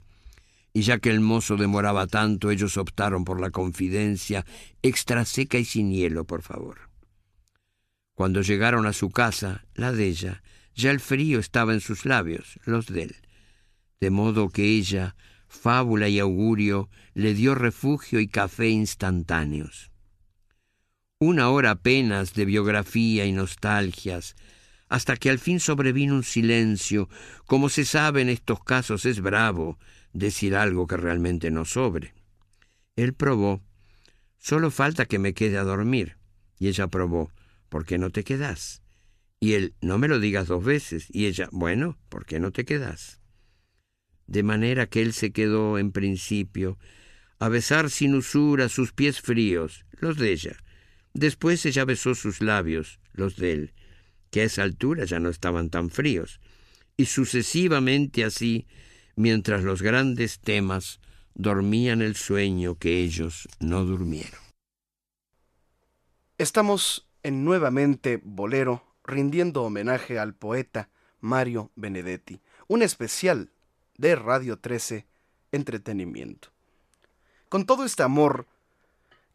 y ya que el mozo demoraba tanto ellos optaron por la confidencia, extra seca y sin hielo, por favor. Cuando llegaron a su casa, la de ella, ya el frío estaba en sus labios, los de él, de modo que ella, fábula y augurio, le dio refugio y café instantáneos. Una hora apenas de biografía y nostalgias, hasta que al fin sobrevino un silencio, como se sabe en estos casos es bravo decir algo que realmente no sobre. Él probó, solo falta que me quede a dormir. Y ella probó, ¿por qué no te quedas? Y él, no me lo digas dos veces. Y ella, bueno, ¿por qué no te quedas? De manera que él se quedó en principio a besar sin usura sus pies fríos, los de ella. Después ella besó sus labios, los de él que a esa altura ya no estaban tan fríos, y sucesivamente así, mientras los grandes temas dormían el sueño que ellos no durmieron. Estamos en nuevamente Bolero, rindiendo homenaje al poeta Mario Benedetti, un especial de Radio 13 Entretenimiento. Con todo este amor